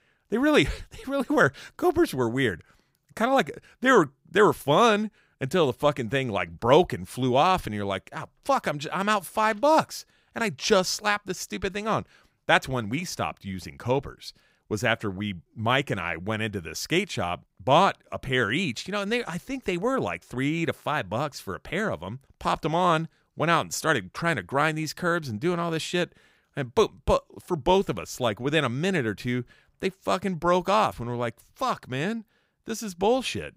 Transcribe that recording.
They really they really were. Copers were weird. Kind of like they were they were fun until the fucking thing like broke and flew off, and you're like, oh, fuck, I'm, just, I'm out five bucks. And I just slapped this stupid thing on. That's when we stopped using cobers. Was after we Mike and I went into the skate shop, bought a pair each. You know, and they I think they were like three to five bucks for a pair of them. Popped them on, went out and started trying to grind these curbs and doing all this shit. And boom, but for both of us, like within a minute or two, they fucking broke off. when we're like, fuck, man, this is bullshit.